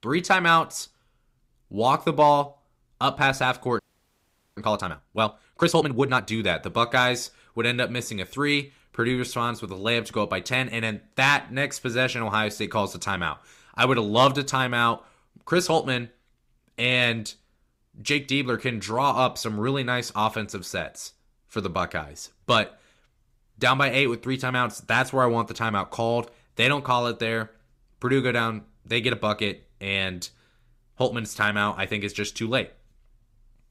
Three timeouts, walk the ball. Up past half court and call a timeout. Well, Chris Holtman would not do that. The Buckeyes would end up missing a three. Purdue responds with a layup to go up by 10. And then that next possession, Ohio State calls a timeout. I would have loved a timeout. Chris Holtman and Jake Diebler can draw up some really nice offensive sets for the Buckeyes. But down by eight with three timeouts, that's where I want the timeout called. They don't call it there. Purdue go down. They get a bucket. And Holtman's timeout, I think, is just too late